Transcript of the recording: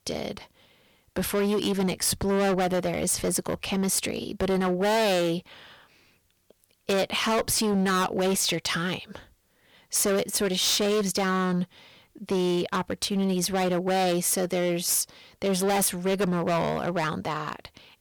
before you even explore whether there is physical chemistry but in a way it helps you not waste your time so it sort of shaves down the opportunities right away, so there's there's less rigmarole around that,